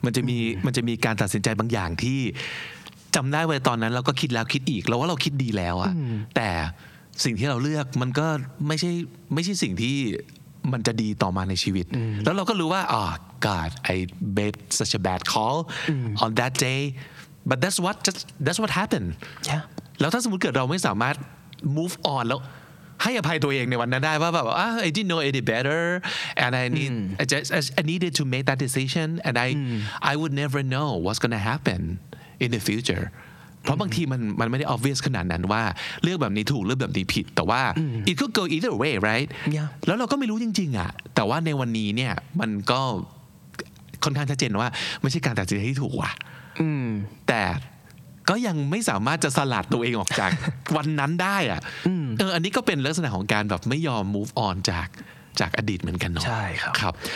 มันจะมีมันจะมีการตัดสินใจบางอย่างที่จําได้ไว้ตอนนั้นเราก็คิดแล้วคิดอีกเราว่าเราคิดดีแล้วอะแต่สิ่งที่เราเลือกมันก็ไม่ใช่ไม่ใช่สิ่งที่มันจะดีต่อมาในชีวิตแล้วเราก็รู้ว่าอ๋อ God, I made such a bad call on that day but that's what just, that's what happened แล้วถ้าสมมุติเกิดเราไม่สามารถ move on แล้วให้อภัย ตัวเองในวันนั้นได้ว่าแบบอ่า I didn't know any better and I need just I needed to make that decision and I I would never know what's gonna happen in the future เพราะบางทีมันมันไม่ได้ออฟเวซขนาดนั้นว่าเลือกแบบนี้ถูกเลือกแบบนี้ผิดแต่ว่า it could go either way right แล้วเราก็ไม่รู้จริงๆอ่ะแต่ว่าในวันนี้เนี่ยมันก็ค่อนข้างชัดเจนว่าไม่ใช่การตัดสินใจที่ถูกว่ะแต่ก็ยังไม่สามารถจะสลัดตัวเองออกจากวันนั้นได้อ่ะเอออันนี้ก็เป็นลักษณะของการแบบไม่ยอม move on จากจากอดีตเหมือนกันเนาะใช่ครับครับ